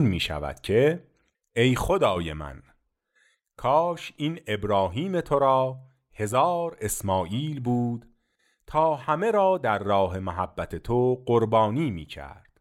می شود که ای خدای من کاش این ابراهیم تو را هزار اسماعیل بود تا همه را در راه محبت تو قربانی می کرد.